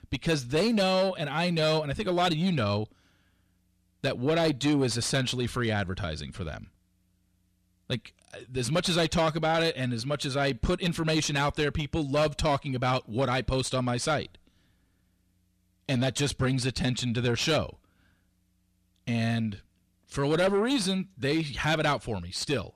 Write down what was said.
Because they know, and I know, and I think a lot of you know, that what I do is essentially free advertising for them. Like, as much as I talk about it and as much as I put information out there, people love talking about what I post on my site. And that just brings attention to their show. And for whatever reason, they have it out for me still.